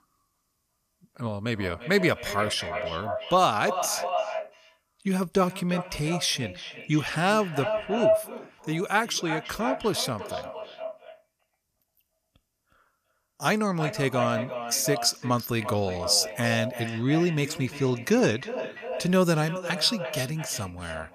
well maybe a maybe a partial blur but you have documentation you have the proof that you actually accomplish something. I normally take on six monthly goals, and it really makes me feel good to know that I'm actually getting somewhere.